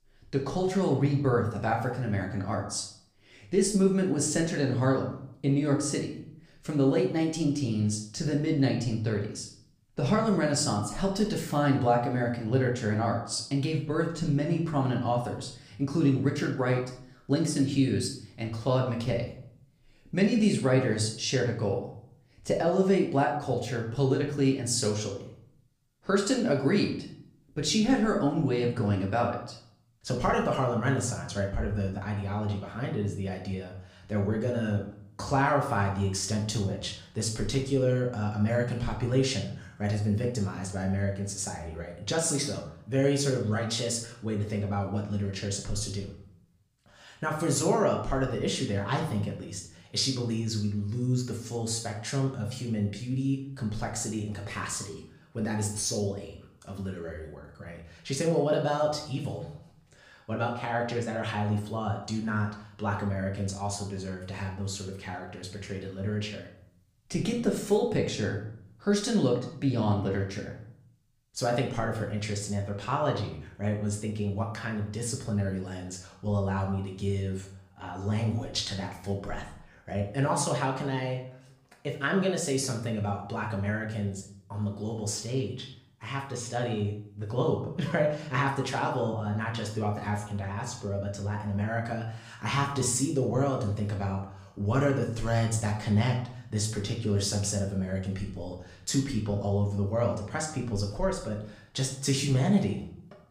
the cultural rebirth of African-American arts. This movement was centered in Harlem, in New York City. From the late 19 teens to the mid 1930s. The Harlem Renaissance helped to define Black American literature and arts and gave birth to many prominent authors, including Richard Wright, Langston Hughes, and Claude McKay. Many of these writers shared a goal to elevate Black culture politically and socially. Hurston agreed, but she had her own way of going about it. So, part of the Harlem Renaissance, right, part of the, the ideology behind it is the idea that we're gonna clarified the extent to which this particular uh, American population right has been victimized by American society right justly so very sort of righteous way to think about what literature is supposed to do now for zora part of the issue there i think at least is she believes we lose the full spectrum of human beauty complexity and capacity when that is the sole aim of literary work right she's saying well what about evil what about characters that are highly flawed do not black americans also deserve to have those sort of characters portrayed in literature to get the full picture hurston looked beyond literature so i think part of her interest in anthropology right was thinking what kind of disciplinary lens will allow me to give uh, language to that full breath, right and also how can i if i'm going to say something about black americans on the global stage i have to study the globe right i have to travel uh, not just throughout the african diaspora but to latin america i have to see the world and think about what are the threads that connect this particular subset of american people to people all over the world oppressed peoples of course but just to humanity